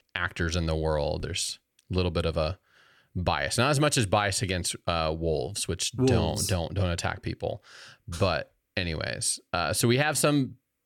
actors in the world. There's a little bit of a. Bias, not as much as bias against uh, wolves, which wolves. don't don't don't attack people. But anyways, uh, so we have some